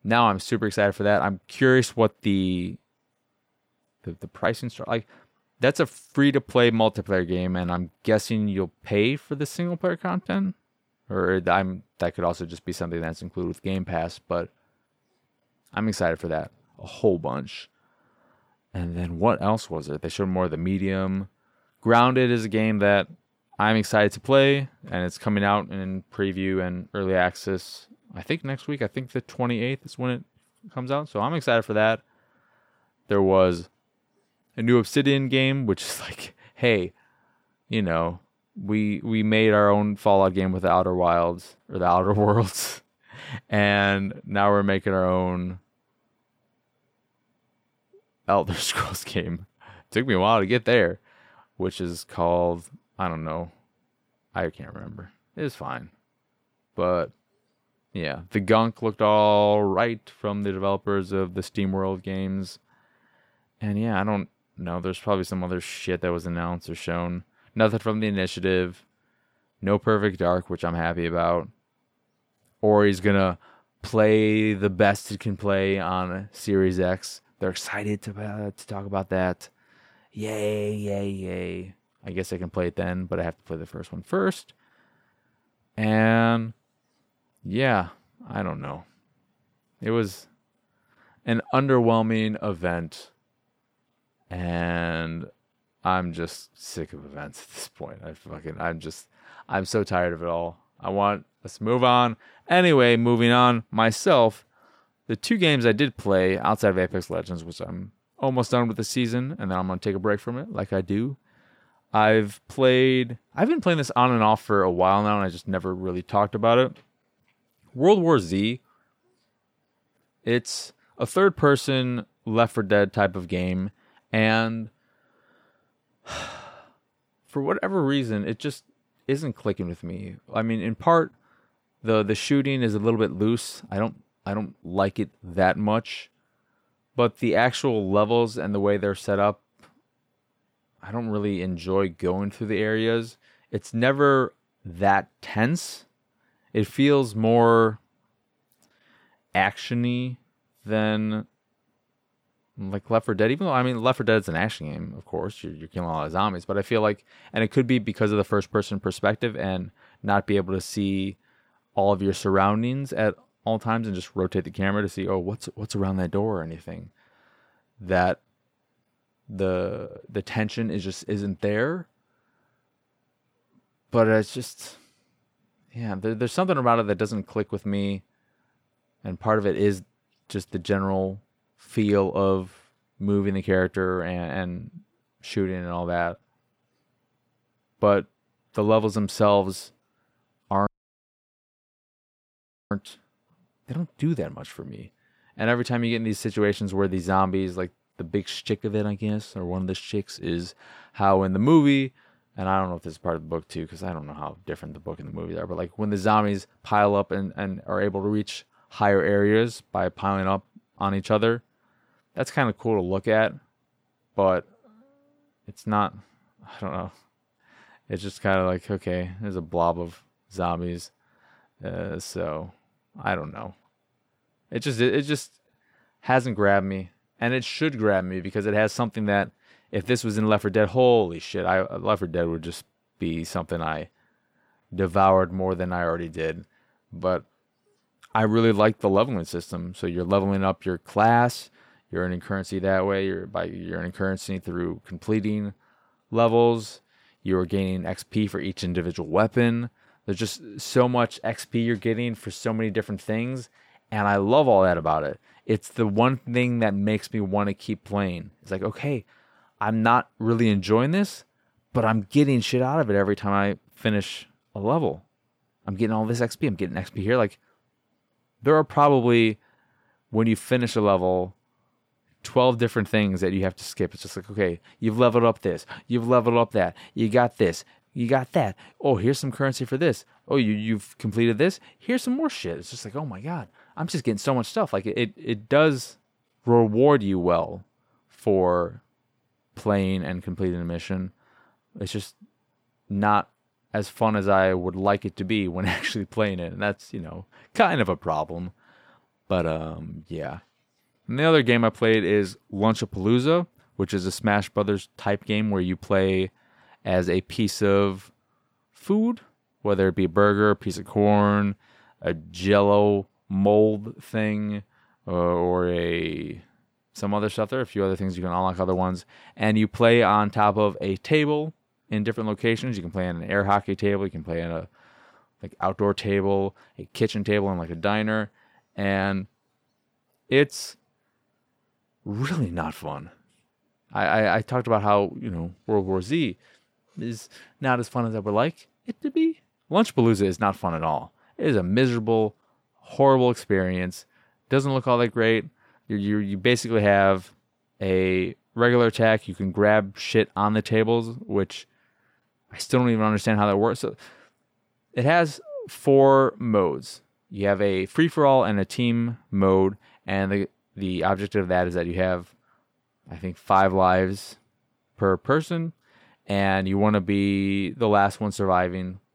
now i'm super excited for that i'm curious what the, the the pricing star like that's a free-to-play multiplayer game and i'm guessing you'll pay for the single player content or i'm that could also just be something that's included with game pass but i'm excited for that a whole bunch and then what else was it they showed more of the medium grounded is a game that I'm excited to play, and it's coming out in preview and early access. I think next week. I think the twenty eighth is when it comes out. So I'm excited for that. There was a new Obsidian game, which is like, hey, you know, we we made our own Fallout game with the Outer Wilds or the Outer Worlds, and now we're making our own Elder Scrolls game. It took me a while to get there, which is called. I don't know. I can't remember. It was fine, but yeah, the gunk looked all right from the developers of the Steam World games, and yeah, I don't know. There's probably some other shit that was announced or shown. Nothing from the initiative. No Perfect Dark, which I'm happy about. Ori's gonna play the best it can play on Series X. They're excited to uh, to talk about that. Yay! Yay! Yay! I guess I can play it then, but I have to play the first one first. And yeah, I don't know. It was an underwhelming event. And I'm just sick of events at this point. I fucking, I'm just, I'm so tired of it all. I want, let's move on. Anyway, moving on, myself, the two games I did play outside of Apex Legends, which I'm almost done with the season, and then I'm going to take a break from it like I do. I've played I've been playing this on and off for a while now and I just never really talked about it. World War Z. It's a third person left for dead type of game and for whatever reason it just isn't clicking with me. I mean in part the the shooting is a little bit loose. I don't I don't like it that much. But the actual levels and the way they're set up I don't really enjoy going through the areas. It's never that tense. It feels more actiony than like Left 4 Dead. Even though I mean, Left 4 Dead is an action game, of course you're, you're killing all lot of zombies. But I feel like, and it could be because of the first-person perspective and not be able to see all of your surroundings at all times and just rotate the camera to see, oh, what's what's around that door or anything that the the tension is just isn't there, but it's just yeah, there, there's something about it that doesn't click with me, and part of it is just the general feel of moving the character and, and shooting and all that, but the levels themselves aren't they don't do that much for me, and every time you get in these situations where these zombies like the big stick of it i guess or one of the sticks is how in the movie and i don't know if this is part of the book too because i don't know how different the book and the movie are but like when the zombies pile up and, and are able to reach higher areas by piling up on each other that's kind of cool to look at but it's not i don't know it's just kind of like okay there's a blob of zombies uh, so i don't know it just it, it just hasn't grabbed me and it should grab me because it has something that if this was in Left 4 Dead holy shit I Left 4 Dead would just be something I devoured more than I already did but I really like the leveling system so you're leveling up your class you're earning currency that way you're by you're earning currency through completing levels you're gaining XP for each individual weapon there's just so much XP you're getting for so many different things and I love all that about it it's the one thing that makes me want to keep playing. It's like, okay, I'm not really enjoying this, but I'm getting shit out of it every time I finish a level. I'm getting all this XP, I'm getting XP here like there are probably when you finish a level, 12 different things that you have to skip. It's just like, okay, you've leveled up this. You've leveled up that. You got this. You got that. Oh, here's some currency for this. Oh, you you've completed this. Here's some more shit. It's just like, oh my god. I'm just getting so much stuff. Like it, it, it does reward you well for playing and completing a mission. It's just not as fun as I would like it to be when actually playing it. And that's, you know, kind of a problem. But um yeah. And the other game I played is Lunch which is a Smash Brothers type game where you play as a piece of food, whether it be a burger, a piece of corn, a jello. Mold thing or, or a some other stuff, there a few other things you can unlock. Other ones, and you play on top of a table in different locations. You can play on an air hockey table, you can play on a like outdoor table, a kitchen table, and like a diner. And it's really not fun. I, I, I talked about how you know World War Z is not as fun as I would like it to be. Lunch Palooza is not fun at all, it is a miserable horrible experience doesn't look all that great you you basically have a regular attack you can grab shit on the tables which i still don't even understand how that works so it has four modes you have a free-for-all and a team mode and the the object of that is that you have i think five lives per person and you want to be the last one surviving